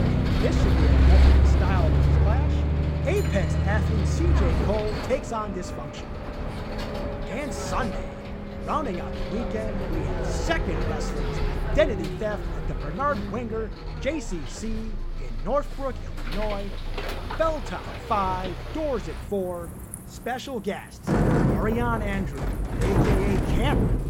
And this should be a heck of a styles clash. Apex athlete CJ Cole takes on dysfunction. And Sunday, rounding out the weekend, we have Second Wrestling's Identity Theft at the Bernard Winger JCC in Northbrook, Illinois. Bell time five, doors at four. Special guests Ariane Andrew, aka Cameron